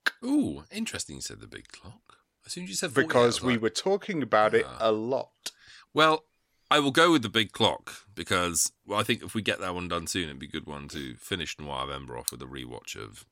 Ooh, interesting," you said the big clock. soon you said, because we like, were talking about yeah. it a lot. Well, I will go with the big clock because, well, I think if we get that one done soon, it'd be a good one to finish Noir of Ember off with a rewatch of